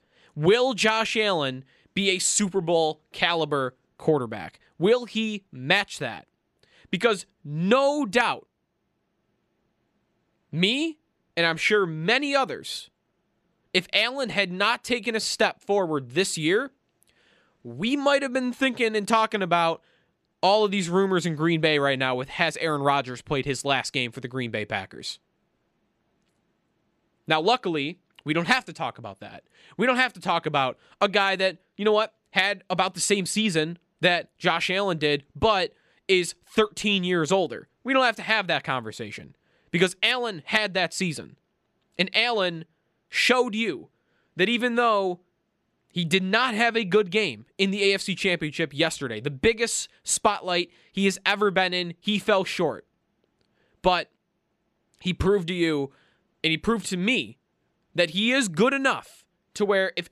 Will Josh Allen be a Super Bowl caliber quarterback? Will he match that? because no doubt me and I'm sure many others if Allen had not taken a step forward this year we might have been thinking and talking about all of these rumors in Green Bay right now with has Aaron Rodgers played his last game for the Green Bay Packers now luckily we don't have to talk about that we don't have to talk about a guy that you know what had about the same season that Josh Allen did but is 13 years older. We don't have to have that conversation because Allen had that season. And Allen showed you that even though he did not have a good game in the AFC Championship yesterday, the biggest spotlight he has ever been in, he fell short. But he proved to you and he proved to me that he is good enough to where if